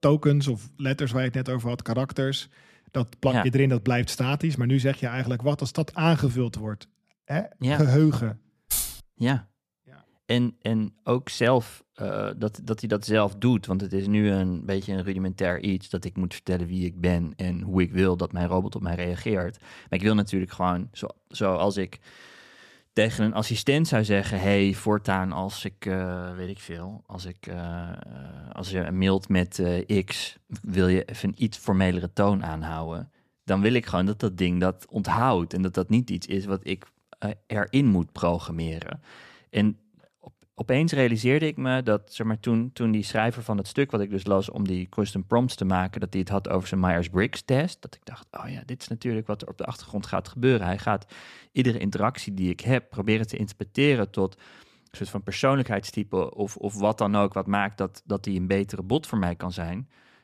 tokens of letters waar je het net over had, karakters, dat plak je ja. erin, dat blijft statisch. Maar nu zeg je eigenlijk, wat als dat aangevuld wordt? Hè? Ja. Geheugen. ja. En, en ook zelf, uh, dat, dat hij dat zelf doet, want het is nu een beetje een rudimentair iets, dat ik moet vertellen wie ik ben en hoe ik wil dat mijn robot op mij reageert. Maar ik wil natuurlijk gewoon, zo, zo als ik tegen een assistent zou zeggen, hé, hey, voortaan als ik, uh, weet ik veel, als ik uh, als je mailt met uh, X, wil je even een iets formelere toon aanhouden, dan wil ik gewoon dat dat ding dat onthoudt en dat dat niet iets is wat ik uh, erin moet programmeren. En Opeens realiseerde ik me dat zeg maar, toen, toen die schrijver van het stuk, wat ik dus las om die custom prompts te maken, dat hij het had over zijn Myers-Briggs-test. Dat ik dacht: Oh ja, dit is natuurlijk wat er op de achtergrond gaat gebeuren. Hij gaat iedere interactie die ik heb proberen te interpreteren tot een soort van persoonlijkheidstype, of, of wat dan ook, wat maakt dat hij dat een betere bot voor mij kan zijn.